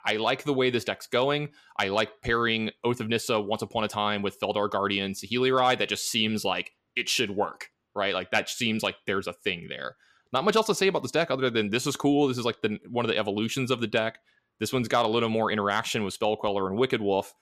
I like the way this deck's going. I like pairing Oath of Nyssa, Once Upon a Time with Feldar Guardian, Ride. That just seems like it should work, right? Like, that seems like there's a thing there. Not much else to say about this deck other than this is cool. This is like the one of the evolutions of the deck. This one's got a little more interaction with Spellqueller and Wicked Wolf